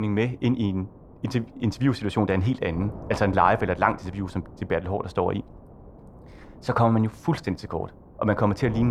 med, ind i en interviewsituation, interv- interv- interv- der er en helt anden, altså en live eller et langt interview, som det Bertel Hård, der står i, så kommer man jo fuldstændig til kort. Og man kommer til at ligne